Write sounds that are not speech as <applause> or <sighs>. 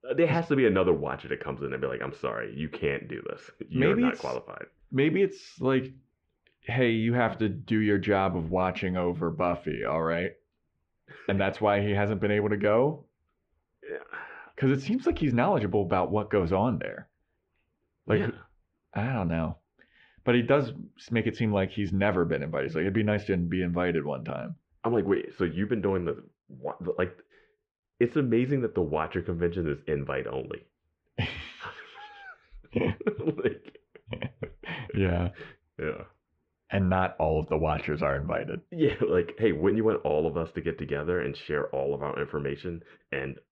There <sighs> has to be another watcher that comes in and be like, "I'm sorry, you can't do this. you Maybe not it's qualified. Maybe it's like." Hey, you have to do your job of watching over Buffy, all right? And that's why he hasn't been able to go. Yeah. Because it seems like he's knowledgeable about what goes on there. Like, yeah. I don't know. But he does make it seem like he's never been invited. So like, it'd be nice to be invited one time. I'm like, wait, so you've been doing the, like, it's amazing that the Watcher Convention is invite only. <laughs> yeah. <laughs> like, yeah. Yeah. yeah. And not all of the watchers are invited. Yeah. Like, hey, wouldn't you want all of us to get together and share all of our information and